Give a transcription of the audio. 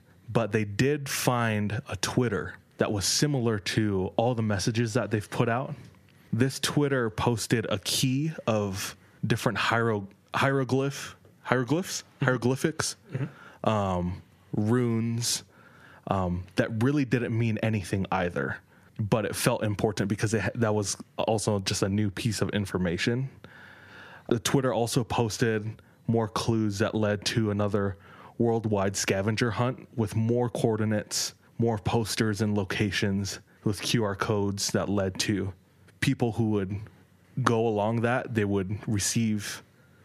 But they did find a Twitter that was similar to all the messages that they've put out. This Twitter posted a key of different hiero, hieroglyph hieroglyphs mm-hmm. hieroglyphics mm-hmm. Um, runes um, that really didn't mean anything either. But it felt important because it, that was also just a new piece of information. The Twitter also posted more clues that led to another worldwide scavenger hunt with more coordinates, more posters and locations with QR codes that led to people who would go along that, they would receive